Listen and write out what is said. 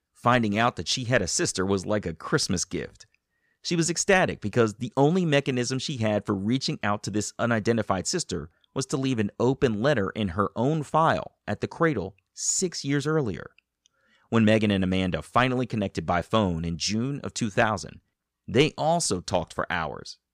finding out that she had a sister was like a Christmas gift. She was ecstatic because the only mechanism she had for reaching out to this unidentified sister was to leave an open letter in her own file at the cradle six years earlier. When Megan and Amanda finally connected by phone in June of 2000, they also talked for hours.